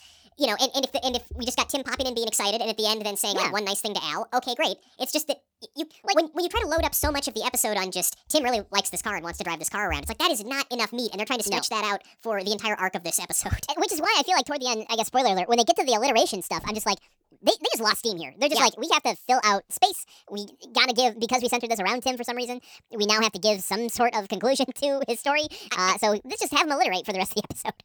you know and, and if the and if we just got tim popping in being excited and at the end then saying yeah. like one nice thing to al okay great it's just that y- you like when when you try to load up so much of the episode on just tim really likes this car and wants to drive this car around it's like that is not enough meat and they're trying to stretch no. that out for the entire arc of this episode which is why i feel like toward the end i guess spoiler alert when they get to the alliteration stuff i'm just like they, they just lost steam here. They're just yeah. like, we have to fill out space. We got to give, because we centered this around Tim for some reason, we now have to give some sort of conclusion to his story. I, uh, I, so let's just have him alliterate for the rest of the episode.